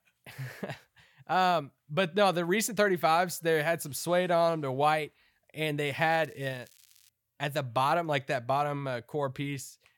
um, but no, the recent thirty fives. They had some suede on them. They're white, and they had it at the bottom, like that bottom uh, core piece